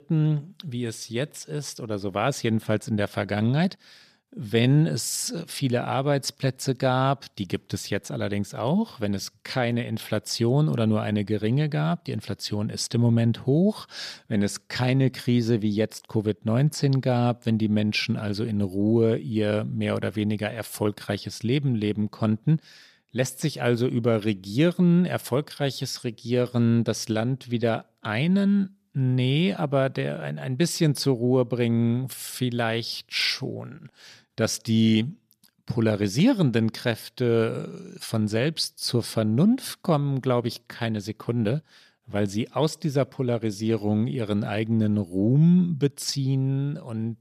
wie es jetzt ist, oder so war es jedenfalls in der Vergangenheit wenn es viele Arbeitsplätze gab, die gibt es jetzt allerdings auch, wenn es keine Inflation oder nur eine geringe gab, die Inflation ist im Moment hoch, wenn es keine Krise wie jetzt Covid-19 gab, wenn die Menschen also in Ruhe ihr mehr oder weniger erfolgreiches Leben leben konnten, lässt sich also über regieren, erfolgreiches regieren das Land wieder einen nee, aber der ein, ein bisschen zur Ruhe bringen vielleicht schon. Dass die polarisierenden Kräfte von selbst zur Vernunft kommen, glaube ich, keine Sekunde, weil sie aus dieser Polarisierung ihren eigenen Ruhm beziehen und